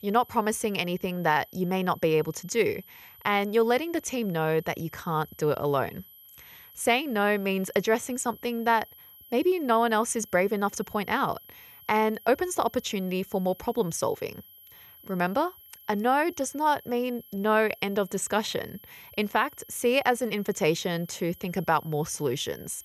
You're not promising anything that you may not be able to do, and you're letting the team know that you can't do it alone. Saying no means addressing something that maybe no one else is brave enough to point out, and opens the opportunity for more problem solving. Remember, a no does not mean no end of discussion. In fact, see it as an invitation to think about more solutions.